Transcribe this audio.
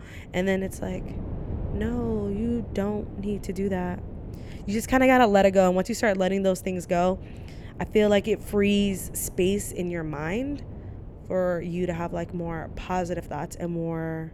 And then it's like, no, you don't need to do that. You just kind of got to let it go. And once you start letting those things go, I feel like it frees space in your mind for you to have like more positive thoughts and more